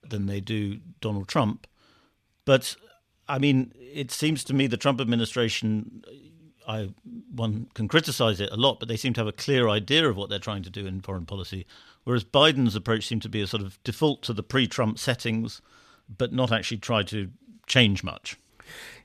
than they do Donald Trump. But I mean, it seems to me the Trump administration I, one can criticise it a lot, but they seem to have a clear idea of what they're trying to do in foreign policy, whereas Biden's approach seemed to be a sort of default to the pre-Trump settings but not actually try to change much.